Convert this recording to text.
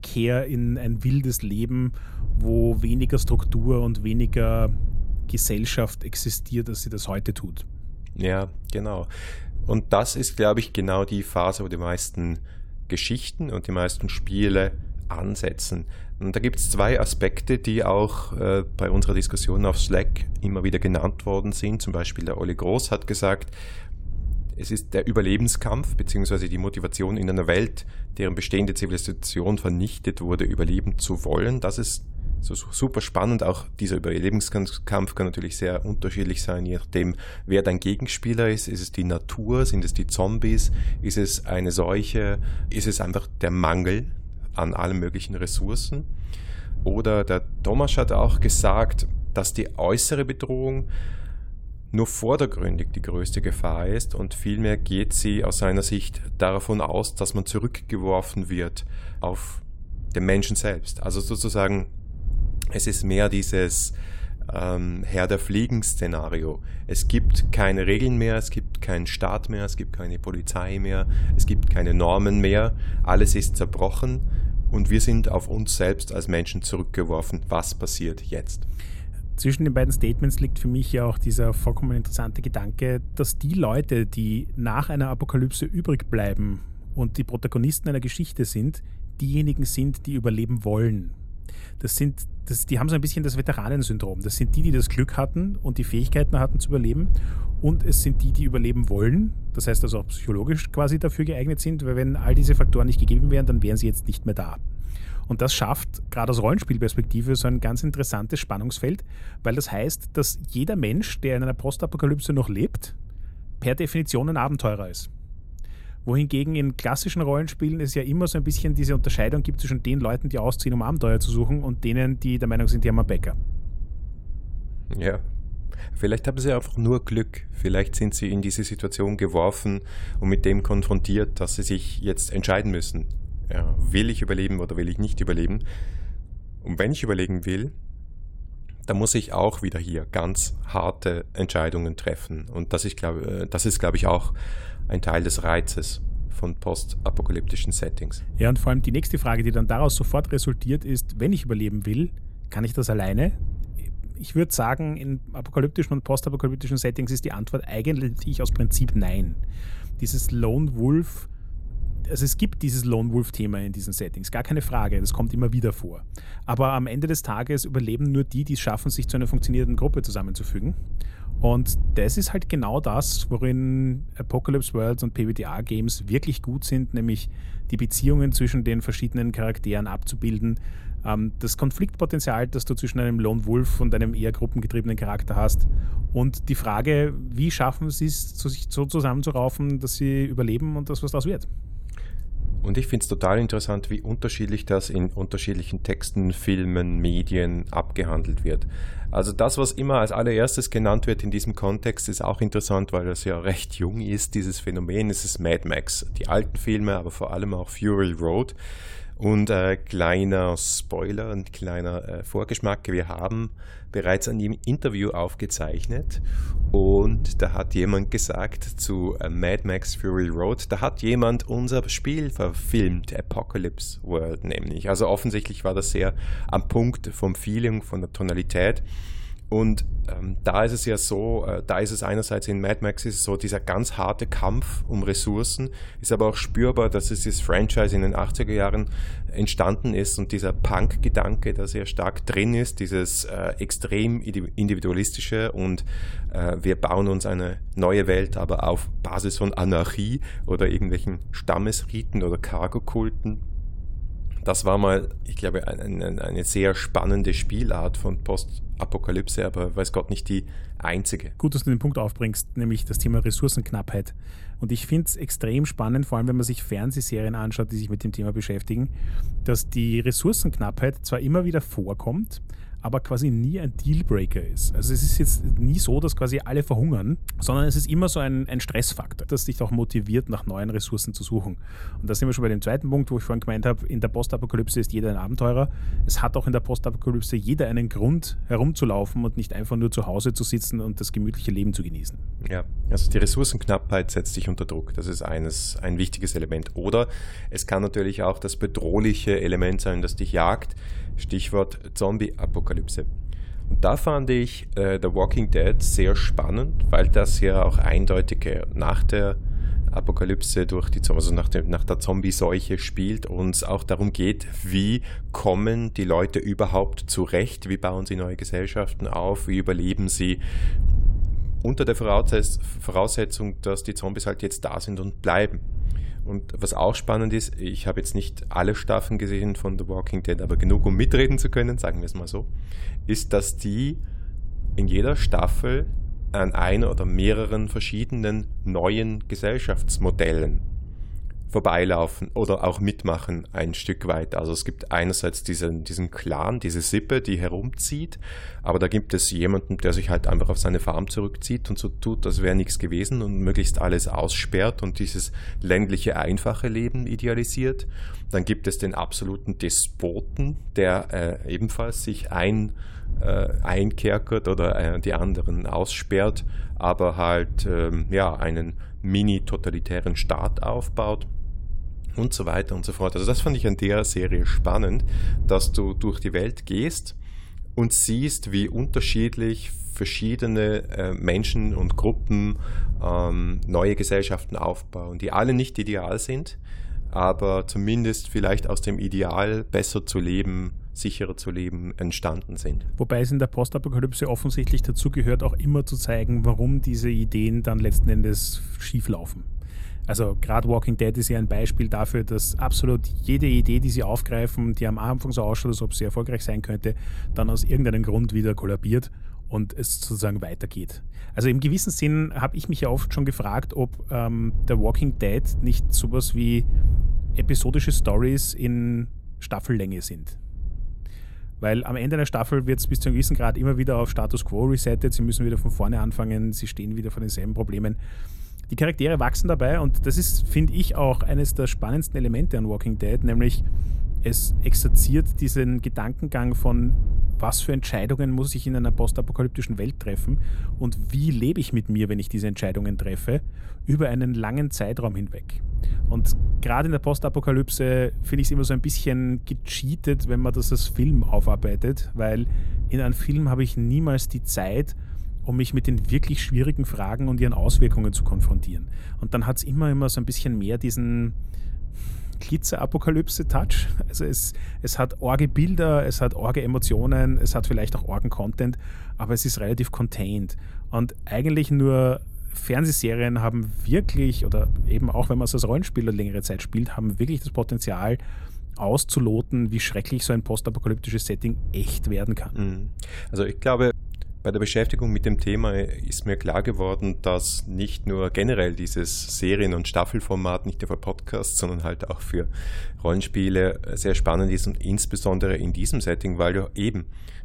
in ein wildes Leben, wo weniger Struktur und weniger Gesellschaft existiert, als sie das heute tut. Ja, genau. Und das ist, glaube ich, genau die Phase, wo die meisten Geschichten und die meisten Spiele ansetzen. Und da gibt es zwei Aspekte, die auch äh, bei unserer Diskussion auf Slack immer wieder genannt worden sind. Zum Beispiel der Olli Groß hat gesagt: Es ist der Überlebenskampf, beziehungsweise die Motivation in einer Welt, deren bestehende Zivilisation vernichtet wurde, überleben zu wollen. Dass ist so, super spannend. Auch dieser Überlebenskampf kann natürlich sehr unterschiedlich sein, je nachdem, wer dein Gegenspieler ist. Ist es die Natur? Sind es die Zombies? Ist es eine Seuche? Ist es einfach der Mangel an allen möglichen Ressourcen? Oder der Thomas hat auch gesagt, dass die äußere Bedrohung nur vordergründig die größte Gefahr ist und vielmehr geht sie aus seiner Sicht davon aus, dass man zurückgeworfen wird auf den Menschen selbst. Also sozusagen. Es ist mehr dieses ähm, Herr der Fliegen-Szenario. Es gibt keine Regeln mehr, es gibt keinen Staat mehr, es gibt keine Polizei mehr, es gibt keine Normen mehr. Alles ist zerbrochen und wir sind auf uns selbst als Menschen zurückgeworfen. Was passiert jetzt? Zwischen den beiden Statements liegt für mich ja auch dieser vollkommen interessante Gedanke, dass die Leute, die nach einer Apokalypse übrig bleiben und die Protagonisten einer Geschichte sind, diejenigen sind, die überleben wollen. Das sind, das, die haben so ein bisschen das Veteranensyndrom. Das sind die, die das Glück hatten und die Fähigkeiten hatten zu überleben und es sind die, die überleben wollen. Das heißt, dass auch psychologisch quasi dafür geeignet sind, weil wenn all diese Faktoren nicht gegeben wären, dann wären sie jetzt nicht mehr da. Und das schafft, gerade aus Rollenspielperspektive, so ein ganz interessantes Spannungsfeld, weil das heißt, dass jeder Mensch, der in einer Postapokalypse noch lebt, per Definition ein Abenteurer ist wohingegen in klassischen Rollenspielen es ja immer so ein bisschen diese Unterscheidung gibt zwischen den Leuten, die ausziehen, um Abenteuer zu suchen, und denen, die der Meinung sind, die haben einen Bäcker. Ja, vielleicht haben sie einfach nur Glück. Vielleicht sind sie in diese Situation geworfen und mit dem konfrontiert, dass sie sich jetzt entscheiden müssen: ja, will ich überleben oder will ich nicht überleben? Und wenn ich überlegen will, dann muss ich auch wieder hier ganz harte Entscheidungen treffen. Und das ist, glaube glaub ich, auch. Ein Teil des Reizes von postapokalyptischen Settings. Ja, und vor allem die nächste Frage, die dann daraus sofort resultiert ist, wenn ich überleben will, kann ich das alleine? Ich würde sagen, in apokalyptischen und postapokalyptischen Settings ist die Antwort eigentlich aus Prinzip nein. Dieses Lone Wolf, also es gibt dieses Lone Wolf-Thema in diesen Settings, gar keine Frage, das kommt immer wieder vor. Aber am Ende des Tages überleben nur die, die es schaffen, sich zu einer funktionierenden Gruppe zusammenzufügen. Und das ist halt genau das, worin Apocalypse Worlds und PBDR-Games wirklich gut sind, nämlich die Beziehungen zwischen den verschiedenen Charakteren abzubilden, das Konfliktpotenzial, das du zwischen einem Lone Wolf und einem eher gruppengetriebenen Charakter hast und die Frage, wie schaffen sie es, sich so zusammenzuraufen, dass sie überleben und dass was daraus wird. Und ich finde es total interessant, wie unterschiedlich das in unterschiedlichen Texten, Filmen, Medien abgehandelt wird. Also das, was immer als allererstes genannt wird in diesem Kontext, ist auch interessant, weil das ja recht jung ist. Dieses Phänomen es ist Mad Max. Die alten Filme, aber vor allem auch Fury Road. Und äh, kleiner Spoiler und kleiner äh, Vorgeschmack: Wir haben bereits an dem Interview aufgezeichnet und da hat jemand gesagt zu Mad Max Fury Road, da hat jemand unser Spiel verfilmt Apocalypse World nämlich. Also offensichtlich war das sehr am Punkt vom Feeling von der Tonalität und da ist es ja so, da ist es einerseits in Mad Max, ist es so dieser ganz harte Kampf um Ressourcen, ist aber auch spürbar, dass es dieses Franchise in den 80er Jahren entstanden ist und dieser Punk-Gedanke, der sehr stark drin ist, dieses äh, extrem Individualistische und äh, wir bauen uns eine neue Welt, aber auf Basis von Anarchie oder irgendwelchen Stammesriten oder Cargo-Kulten. Das war mal, ich glaube, ein, ein, eine sehr spannende Spielart von Postapokalypse, aber weiß Gott, nicht die einzige. Gut, dass du den Punkt aufbringst, nämlich das Thema Ressourcenknappheit. Und ich finde es extrem spannend, vor allem wenn man sich Fernsehserien anschaut, die sich mit dem Thema beschäftigen, dass die Ressourcenknappheit zwar immer wieder vorkommt, aber quasi nie ein Dealbreaker ist. Also es ist jetzt nie so, dass quasi alle verhungern, sondern es ist immer so ein, ein Stressfaktor, dass dich doch motiviert, nach neuen Ressourcen zu suchen. Und da sind wir schon bei dem zweiten Punkt, wo ich vorhin gemeint habe, in der Postapokalypse ist jeder ein Abenteurer. Es hat auch in der Postapokalypse jeder einen Grund, herumzulaufen und nicht einfach nur zu Hause zu sitzen und das gemütliche Leben zu genießen. Ja, also die Ressourcenknappheit setzt dich unter Druck. Das ist eines, ein wichtiges Element. Oder es kann natürlich auch das bedrohliche Element sein, das dich jagt. Stichwort Zombie-Apokalypse. Und da fand ich äh, The Walking Dead sehr spannend, weil das ja auch eindeutige nach der Apokalypse durch die Zombie, also nach, de- nach der Zombie-Seuche spielt und es auch darum geht, wie kommen die Leute überhaupt zurecht, wie bauen sie neue Gesellschaften auf, wie überleben sie unter der Voraussetz- Voraussetzung, dass die Zombies halt jetzt da sind und bleiben. Und was auch spannend ist, ich habe jetzt nicht alle Staffeln gesehen von The Walking Dead, aber genug, um mitreden zu können, sagen wir es mal so, ist, dass die in jeder Staffel an einer oder mehreren verschiedenen neuen Gesellschaftsmodellen vorbeilaufen oder auch mitmachen ein Stück weit. Also es gibt einerseits diesen, diesen Clan, diese Sippe, die herumzieht, aber da gibt es jemanden, der sich halt einfach auf seine Farm zurückzieht und so tut, als wäre nichts gewesen und möglichst alles aussperrt und dieses ländliche, einfache Leben idealisiert. Dann gibt es den absoluten Despoten, der äh, ebenfalls sich ein, äh, einkerkert oder äh, die anderen aussperrt, aber halt ähm, ja, einen mini totalitären Staat aufbaut. Und so weiter und so fort. Also das fand ich an der Serie spannend, dass du durch die Welt gehst und siehst, wie unterschiedlich verschiedene Menschen und Gruppen neue Gesellschaften aufbauen, die alle nicht ideal sind, aber zumindest vielleicht aus dem Ideal besser zu leben, sicherer zu leben, entstanden sind. Wobei es in der Postapokalypse offensichtlich dazugehört, auch immer zu zeigen, warum diese Ideen dann letzten Endes schieflaufen. Also, gerade Walking Dead ist ja ein Beispiel dafür, dass absolut jede Idee, die sie aufgreifen, die am Anfang so ausschaut, als ob sie erfolgreich sein könnte, dann aus irgendeinem Grund wieder kollabiert und es sozusagen weitergeht. Also, im gewissen Sinn habe ich mich ja oft schon gefragt, ob ähm, der Walking Dead nicht sowas wie episodische Stories in Staffellänge sind. Weil am Ende einer Staffel wird es bis zu einem gewissen Grad immer wieder auf Status Quo resettet, sie müssen wieder von vorne anfangen, sie stehen wieder vor denselben Problemen. Die Charaktere wachsen dabei, und das ist, finde ich, auch eines der spannendsten Elemente an Walking Dead, nämlich, es exerziert diesen Gedankengang von, was für Entscheidungen muss ich in einer postapokalyptischen Welt treffen und wie lebe ich mit mir, wenn ich diese Entscheidungen treffe, über einen langen Zeitraum hinweg. Und gerade in der Postapokalypse finde ich es immer so ein bisschen gecheatet, wenn man das als Film aufarbeitet, weil in einem Film habe ich niemals die Zeit um mich mit den wirklich schwierigen Fragen und ihren Auswirkungen zu konfrontieren. Und dann hat es immer, immer so ein bisschen mehr diesen Glitzer-Apokalypse-Touch. Also es, es hat orge Bilder, es hat orge Emotionen, es hat vielleicht auch orgen Content, aber es ist relativ contained. Und eigentlich nur Fernsehserien haben wirklich, oder eben auch wenn man es als Rollenspieler längere Zeit spielt, haben wirklich das Potenzial auszuloten, wie schrecklich so ein postapokalyptisches Setting echt werden kann. Also ich glaube... Bei der Beschäftigung mit dem Thema ist mir klar geworden, dass nicht nur generell dieses Serien- und Staffelformat, nicht nur für Podcasts, sondern halt auch für Rollenspiele sehr spannend ist und insbesondere in diesem Setting, weil du eben